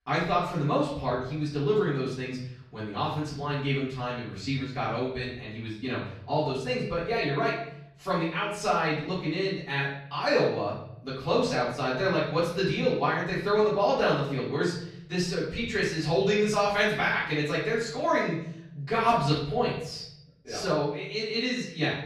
i thought for the most part he was delivering those things when the offensive line gave him time and receivers got open and he was you know all those things but yeah you're right from the outside looking in at iowa the close outside they're like what's the deal why aren't they throwing the ball down the field where's this uh, petris is holding this offense back and it's like they're scoring gobs of points yeah. so it, it is yeah uh,